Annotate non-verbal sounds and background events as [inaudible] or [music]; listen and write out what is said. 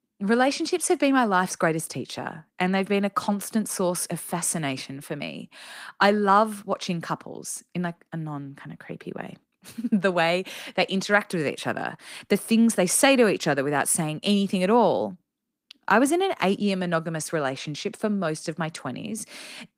Relationships have been my life's greatest teacher and they've been a constant source of fascination for me. I love watching couples in like a non kind of creepy way. [laughs] the way they interact with each other, the things they say to each other without saying anything at all. I was in an eight year monogamous relationship for most of my 20s.